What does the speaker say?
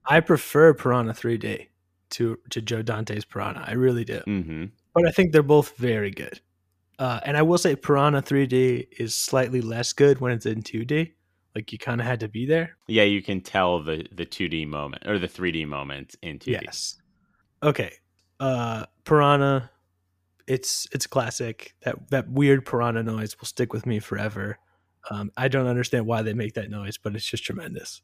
I prefer Piranha 3D to to Joe Dante's Piranha. I really do. Mm-hmm. But I think they're both very good. Uh, and I will say, Piranha 3D is slightly less good when it's in 2D. Like you kinda had to be there. Yeah, you can tell the the two D moment or the three D moment in two D. Yes. Okay. Uh Piranha. It's it's classic. That that weird piranha noise will stick with me forever. Um, I don't understand why they make that noise, but it's just tremendous.